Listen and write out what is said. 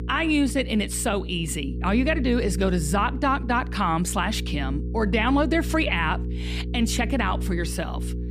I use it and it's so easy. All you got to do is go to zocdoc.com slash Kim or download their free app and check it out for yourself.